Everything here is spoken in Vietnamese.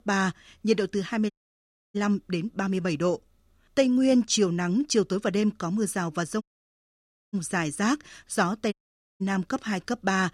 3, nhiệt độ từ 25 đến 37 độ. Tây Nguyên, chiều nắng, chiều tối và đêm có mưa rào và rông rải rác, gió Tây Nam cấp 2, cấp 3,